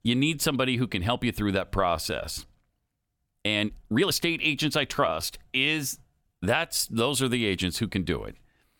You need somebody who can help you through that process. And Real Estate Agents I Trust is that's those are the agents who can do it.